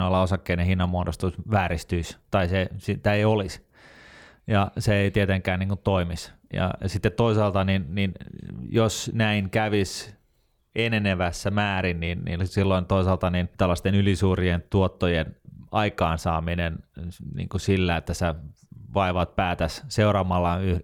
osakkeiden hinnan muodostus vääristyisi, tai se, sitä ei olisi. Ja se ei tietenkään niin toimisi. Ja sitten toisaalta, niin, niin, jos näin kävisi, enenevässä määrin, niin, silloin toisaalta niin tällaisten ylisuurien tuottojen aikaansaaminen niin kuin sillä, että sä vaivaat päätäs seuraamalla